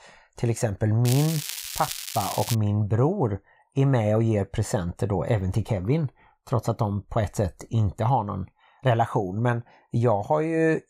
till exempel min och min bror är med och ger presenter då även till Kevin. Trots att de på ett sätt inte har någon relation. Men jag har ju